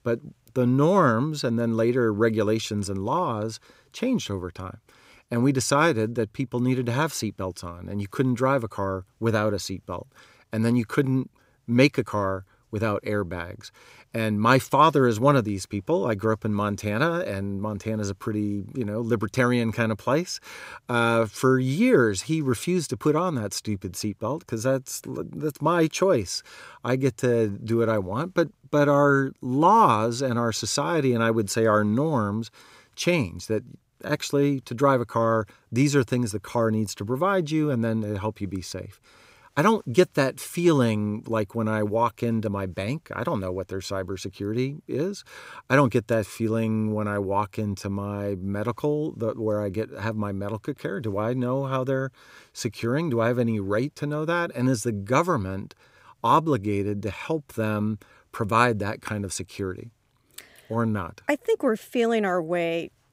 But the norms and then later regulations and laws changed over time. And we decided that people needed to have seatbelts on and you couldn't drive a car without a seatbelt. And then you couldn't make a car. Without airbags, and my father is one of these people. I grew up in Montana, and Montana's a pretty, you know, libertarian kind of place. Uh, for years, he refused to put on that stupid seatbelt because that's that's my choice. I get to do what I want. But but our laws and our society, and I would say our norms, change. That actually, to drive a car, these are things the car needs to provide you, and then help you be safe i don't get that feeling like when i walk into my bank i don't know what their cybersecurity is i don't get that feeling when i walk into my medical where i get have my medical care do i know how they're securing do i have any right to know that and is the government obligated to help them provide that kind of security or not i think we're feeling our way